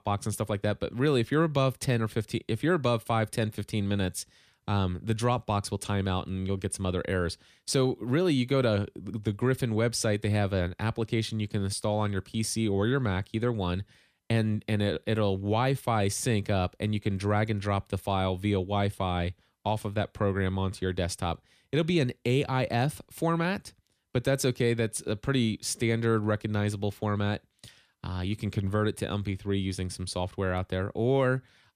and stuff like that but really if you're above 10 or 15 if you're above 5 10 15 minutes um, the dropbox will time out and you'll get some other errors so really you go to the griffin website they have an application you can install on your pc or your mac either one and and it, it'll wi-fi sync up and you can drag and drop the file via wi-fi off of that program onto your desktop it'll be an aif format but that's okay. That's a pretty standard, recognizable format. Uh, you can convert it to MP3 using some software out there. Or